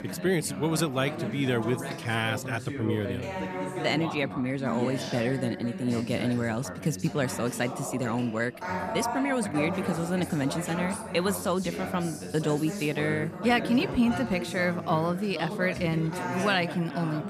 experience what was it like to be there with the cast at the premiere the other night the energy at premieres are always better than anything you'll get anywhere else because people are so excited to see their own work this premiere was weird because it was in a convention center. It was so different from the Dolby Theater. Yeah. Can you paint the picture of all of the effort and what I can only